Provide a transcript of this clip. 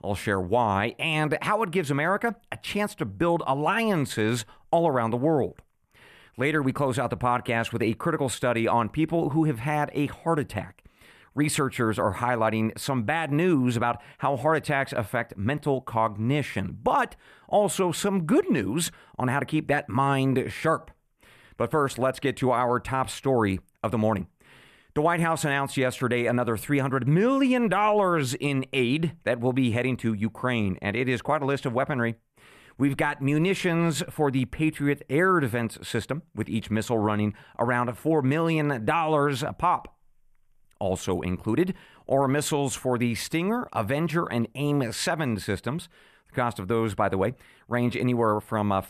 I'll share why and how it gives America a chance to build alliances all around the world. Later, we close out the podcast with a critical study on people who have had a heart attack. Researchers are highlighting some bad news about how heart attacks affect mental cognition, but also some good news on how to keep that mind sharp. But first, let's get to our top story. Of the morning. The White House announced yesterday another $300 million in aid that will be heading to Ukraine and it is quite a list of weaponry. We've got munitions for the Patriot air defense system with each missile running around $4 million a pop. Also included are missiles for the Stinger, Avenger and AIM-7 systems. The cost of those, by the way, range anywhere from